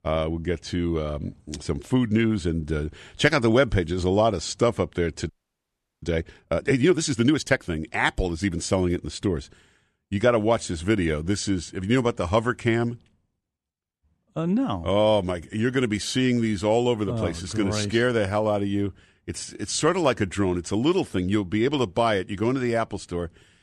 Uh, we'll get to um, some food news and uh, check out the web There's A lot of stuff up there today. Uh, hey, you know, this is the newest tech thing. Apple is even selling it in the stores. You got to watch this video. This is, if you knew about the hover cam. Uh, no. Oh, Mike, you're going to be seeing these all over the place. Oh, it's going to scare the hell out of you. It's it's sort of like a drone, it's a little thing. You'll be able to buy it. You go into the Apple store,